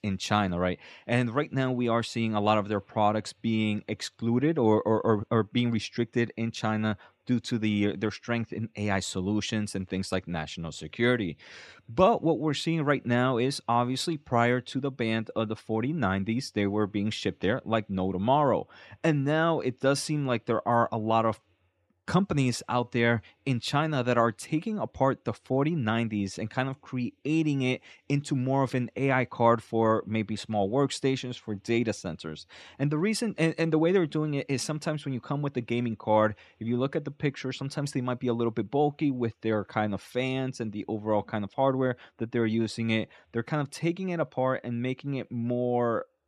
in China, right? And right now we are seeing a lot of their products being excluded or, or, or being restricted in China. Due to the their strength in AI solutions and things like national security, but what we're seeing right now is obviously prior to the band of the forty nineties, they were being shipped there like no tomorrow, and now it does seem like there are a lot of companies out there in China that are taking apart the 4090s and kind of creating it into more of an AI card for maybe small workstations for data centers. And the reason and, and the way they're doing it is sometimes when you come with the gaming card, if you look at the picture, sometimes they might be a little bit bulky with their kind of fans and the overall kind of hardware that they're using it, they're kind of taking it apart and making it more